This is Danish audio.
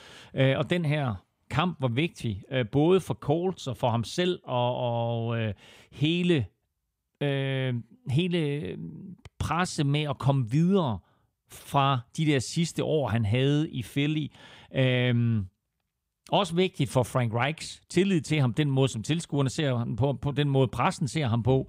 Og den her kamp var vigtig. Både for Colts og for ham selv og, og øh, hele, øh, hele presse med at komme videre fra de der sidste år, han havde i fældig. Øh, også vigtigt for Frank Reichs tillid til ham, den måde som tilskuerne ser ham på, på, den måde pressen ser ham på,